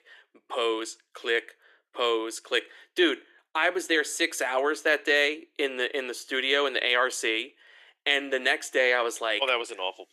pose, click, pose, click. Dude, I was there six hours that day in the in the studio in the ARC, and the next day I was like, "Oh, that was an awful